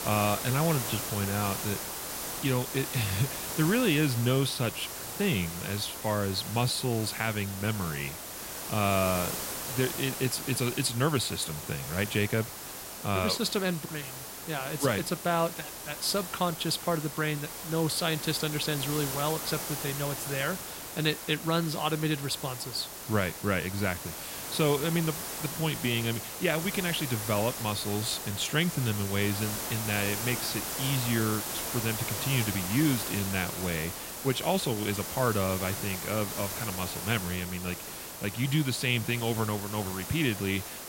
Uh, and I wanted to just point out that. You know, it, there really is no such thing as far as muscles having memory. Uh, there, it, it's it's a it's a nervous system thing, right, Jacob? Uh, nervous system and brain. Yeah, it's right. it's about that, that subconscious part of the brain that no scientist understands really well, except that they know it's there and it, it runs automated responses. Right, right, exactly. So, I mean, the the point being, I mean, yeah, we can actually develop muscles and strengthen them in ways, in, in that, it makes it easier to, for them to continue to be used in that way, which also is a part of, I think, of of kind of muscle memory. I mean, like like you do the same thing over and over and over repeatedly